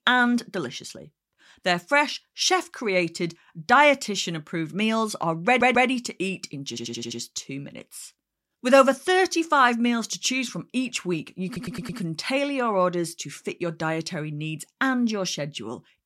and deliciously. Their fresh, chef created, dietitian approved meals are ready to eat in just two minutes. With over 35 meals to choose from each week, you can tailor your orders to fit your dietary needs and your schedule,